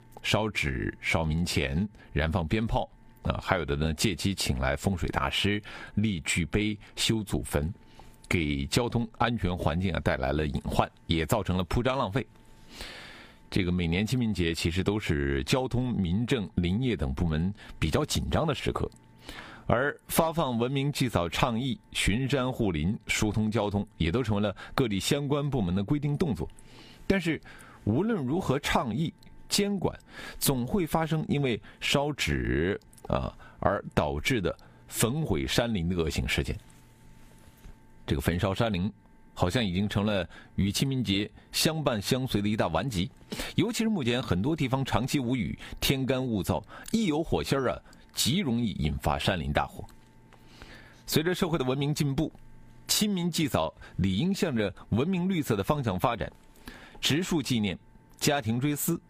、烧纸、烧冥钱、燃放鞭炮。啊，还有的呢，借机请来风水大师立巨碑、修祖坟，给交通安全环境啊带来了隐患，也造成了铺张浪费。这个每年清明节其实都是交通、民政、林业等部门比较紧张的时刻，而发放文明祭扫倡议、巡山护林、疏通交通，也都成为了各地相关部门的规定动作。但是无论如何倡议监管，总会发生因为烧纸。啊，而导致的焚毁山林的恶性事件。这个焚烧山林，好像已经成了与清明节相伴相随的一大顽疾。尤其是目前很多地方长期无雨，天干物燥，一有火星儿啊，极容易引发山林大火。随着社会的文明进步，清明祭扫理应向着文明绿色的方向发展：植树纪念、家庭追思